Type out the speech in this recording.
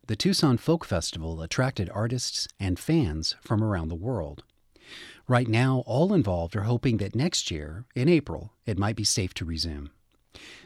the Tucson Folk Festival attracted artists and fans from around the world. Right now, all involved are hoping that next year in April it might be safe to resume.